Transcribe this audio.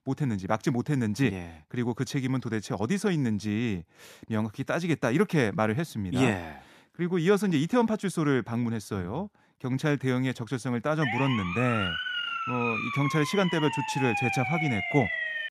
못했는지 막지 못했는지 예. 그리고 그 책임은 도대체 어디서 있는지 명확히 따지겠다 이렇게 말을 했습니다. 예. 그리고 이어서 이제 이태원 파출소를 방문했어요. 경찰 대응의 적절성을 따져 물었는데, 뭐이 경찰의 시간 대별 조치를 재차 확인했고.